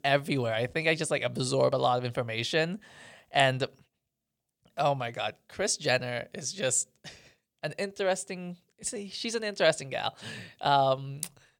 everywhere. I think I just like absorb a lot of information, and oh my god chris jenner is just an interesting see, she's an interesting gal um,